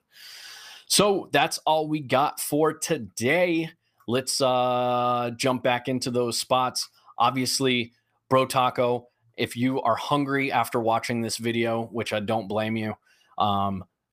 so that's all we got for today let's uh jump back into those spots obviously bro taco if you are hungry after watching this video which i don't blame you um